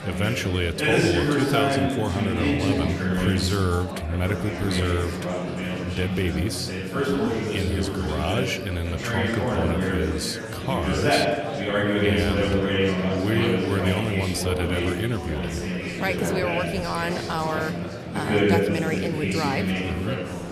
eventually a total of 2,411 preserved, medically preserved dead babies mm-hmm. in his garage and in the trunk of one of his cars. And we were the only ones that had ever interviewed him. Right. Cause we were working on our uh, documentary, Inwood Drive. Mm hmm.